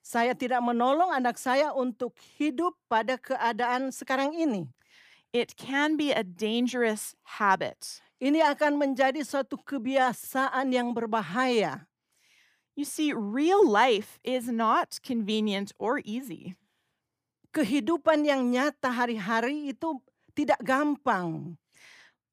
Saya tidak menolong anak saya untuk hidup pada keadaan sekarang ini. It can be a dangerous habit. Ini akan menjadi suatu kebiasaan yang berbahaya. You see, real life is not convenient or easy. Kehidupan yang nyata hari-hari itu tidak gampang,